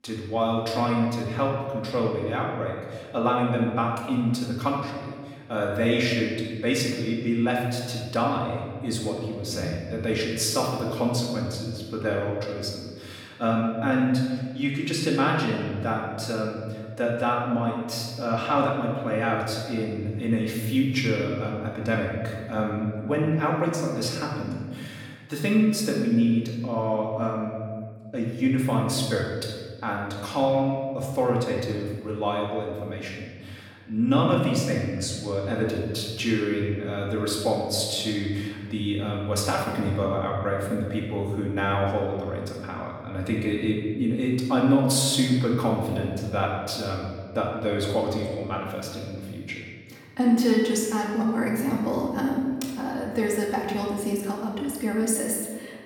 while trying to help control the outbreak, allowing them back into the country. Uh, they should basically be left to die. Is what he was saying mm. that they should suffer the consequences for their altruism. Um, and you could just imagine that, um, that, that might, uh, how that might play out in, in a future um, epidemic um, when outbreaks like this happen the things that we need are um, a unifying spirit and calm authoritative reliable information none of these things were evident during uh, the response to the um, West African Ebola outbreak from the people who now hold the reins of power and i think it, it you know it i'm not super confident that um, that those qualities will manifest in the future. And to just add one more example, um, uh, there's a bacterial disease called leptospirosis